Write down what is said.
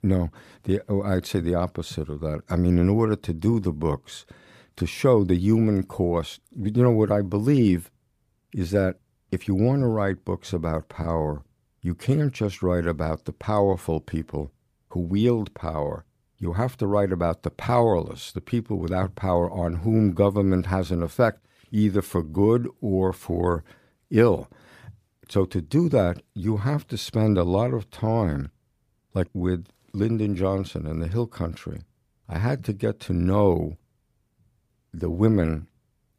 No, the, I'd say the opposite of that. I mean, in order to do the books, to show the human cost, you know what I believe is that if you want to write books about power. You can't just write about the powerful people who wield power. You have to write about the powerless, the people without power on whom government has an effect, either for good or for ill. So to do that, you have to spend a lot of time like with Lyndon Johnson and the Hill Country. I had to get to know the women.